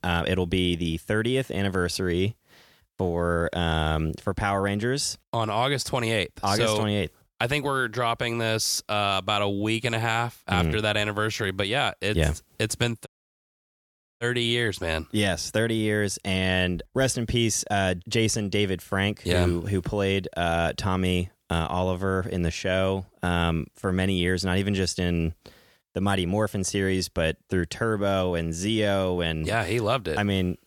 uh, it'll be the 30th anniversary for um for power rangers on august 28th august so 28th i think we're dropping this uh, about a week and a half after mm-hmm. that anniversary but yeah it's yeah. it's been 30 years man yes 30 years and rest in peace uh jason david frank yeah. who who played uh tommy uh, Oliver in the show um, for many years, not even just in the Mighty Morphin series, but through Turbo and Zeo. and yeah, he loved it. I mean,